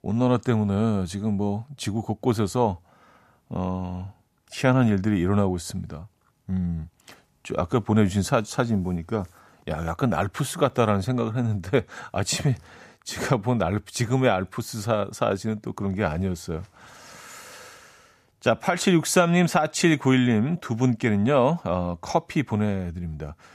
온난화 때문에 지금 뭐 지구 곳곳에서 어 희한한 일들이 일어나고 있습니다. 음저 아까 보내주신 사, 사진 보니까 야 약간 알프스 같다라는 생각을 했는데 아침에 제가 본 날프, 지금의 알프스 사, 사진은 또 그런 게 아니었어요. 자, 8763님, 4791님, 두 분께는요, 어, 커피 보내드립니다.